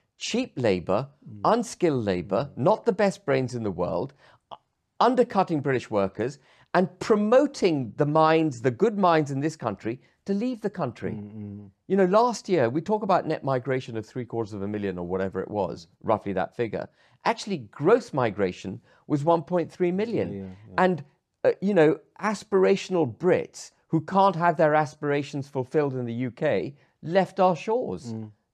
cheap labor unskilled labor not the best brains in the world undercutting british workers and promoting the minds the good minds in this country to leave the country. Mm-hmm. You know, last year, we talk about net migration of three quarters of a million or whatever it was, roughly that figure. Actually, gross migration was 1.3 million. Yeah, yeah, yeah. And, uh, you know, aspirational Brits who can't have their aspirations fulfilled in the UK left our shores. Mm.